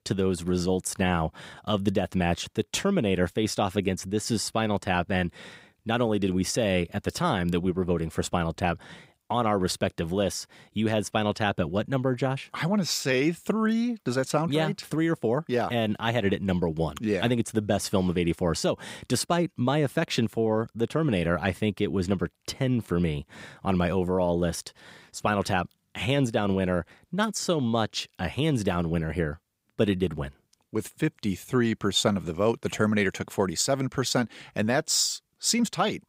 to those results now of the death match. The Terminator faced off against this is Spinal Tap and not only did we say at the time that we were voting for Spinal Tap, on our respective lists you had spinal tap at what number josh i want to say three does that sound yeah, right three or four yeah and i had it at number one yeah i think it's the best film of 84 so despite my affection for the terminator i think it was number 10 for me on my overall list spinal tap hands down winner not so much a hands down winner here but it did win with 53% of the vote the terminator took 47% and that's Seems tight,